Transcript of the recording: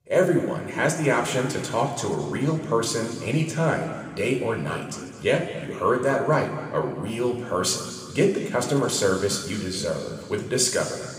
everyone has the option to talk to a real person anytime, day or night. Yep, you heard that right a real person. Get the customer service you deserve with Discover